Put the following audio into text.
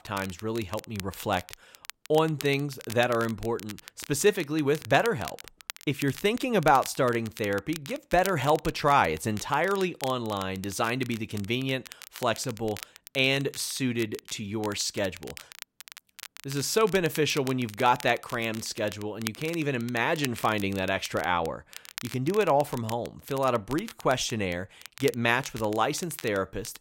times, really helped me reflect on things that are important, specifically with BetterHelp. If you're thinking about starting therapy, give BetterHelp a try. It's entirely online, designed to be the convenient, flexible, and suited to your schedule. This is so beneficial when you've got that crammed schedule and you can't even imagine finding that extra hour. You can do it all from home. Fill out a brief questionnaire, get matched with a licensed therapist,